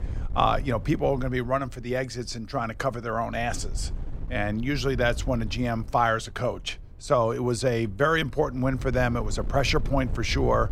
uh, you know people are going to be running for the exits and trying to cover their own asses. And usually that's when a GM fires a coach. So it was a very important win for them. It was a pressure point for sure,